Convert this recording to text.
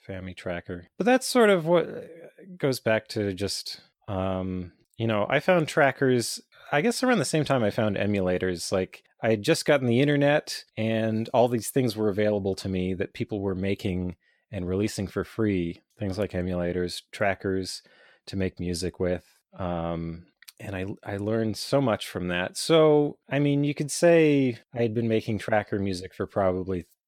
Family Tracker. But that's sort of what goes back to just, um, you know, I found trackers, I guess, around the same time I found emulators. Like I had just gotten the internet and all these things were available to me that people were making and releasing for free things like emulators, trackers to make music with. Um, and I, I learned so much from that so i mean you could say i had been making tracker music for probably